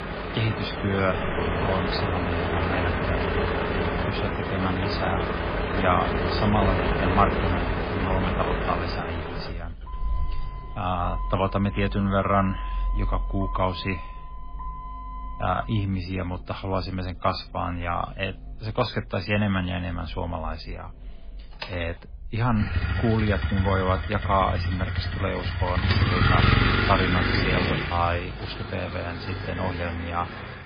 kehitystyö on sellainen, jota meidän pitäisi pystyä tekemään lisää ja samalla sitten markkinointi, että me haluamme tavoittaa lisää ihmisiä. Ä, tavoitamme tietyn verran joka kuukausi ä, ihmisiä, mutta haluaisimme sen kasvaa ja et se koskettaisi enemmän ja enemmän suomalaisia, et Ihan kuulijatkin voivat jakaa esimerkiksi Tule Uskoon sivulta tarinoita sieltä tai Usko TVn sitten ohjelmia